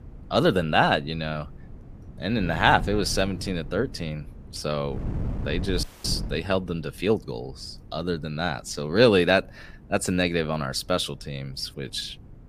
other than that, you know and in the half it was 17 to 13 so they just they held them to field goals other than that so really that that's a negative on our special teams which